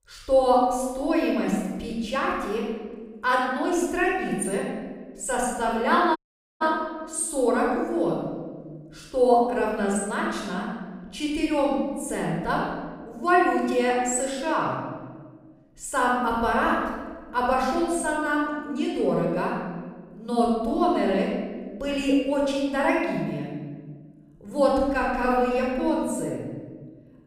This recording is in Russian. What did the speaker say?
что стоимость печати одной страницы составляла 40 вон, что равнозначно 4 центам. В валюте США. Сам аппарат обошелся нам недорого, но тонеры были очень дорогими. Вот каковы японцы.